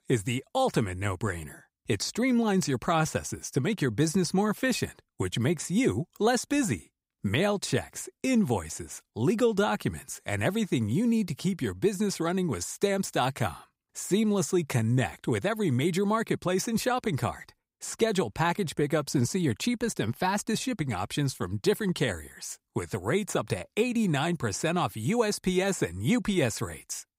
is the ultimate no brainer it streamlines your processes to make your business more efficient which makes you less busy Mail checks, invoices, legal documents, and everything you need to keep your business running with Stamps.com. Seamlessly connect with every major marketplace and shopping cart. Schedule package pickups and see your cheapest and fastest shipping options from different carriers. With rates up to 89% off USPS and UPS rates.